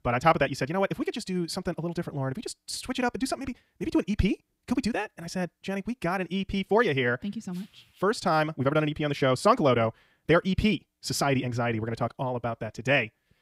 but on top of that you said you know what if we could just do something a little different lauren if we just switch it up and do something maybe maybe do an ep could we do that and i said jenny we got an ep for you here thank you so much first time we've ever done an ep on the show Lodo. They are EP, Society Anxiety. We're going to talk all about that today.